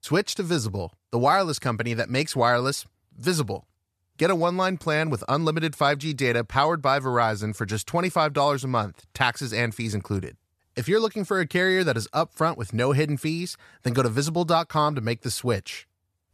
Switch to Visible, the wireless company that makes wireless visible. Get a one line plan with unlimited 5G data powered by Verizon for just $25 a month, taxes and fees included. If you're looking for a carrier that is upfront with no hidden fees, then go to Visible.com to make the switch.